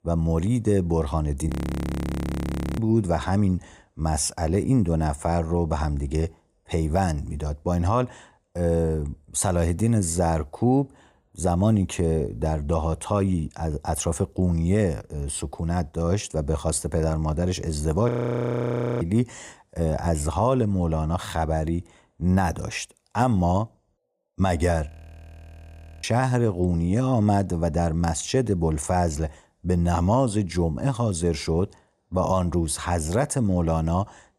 و مرید برهان بود و همین مسئله این دو نفر رو به همدیگه پیوند میداد با این حال صلاح زرکوب زمانی که در دهاتایی از اطراف قونیه سکونت داشت و به خواست پدر مادرش ازدواج خیلی از حال مولانا خبری نداشت اما مگر شهر قونیه آمد و در مسجد بلفضل به نماز جمعه حاضر شد و آن روز حضرت مولانا